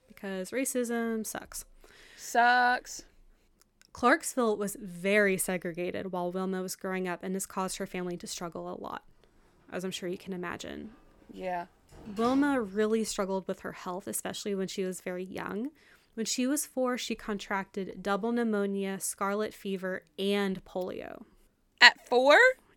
Because racism sucks. Sucks. Clarksville was very segregated while Wilma was growing up and this caused her family to struggle a lot, as I'm sure you can imagine. Yeah. Wilma really struggled with her health, especially when she was very young. When she was 4, she contracted double pneumonia, scarlet fever and polio. At 4,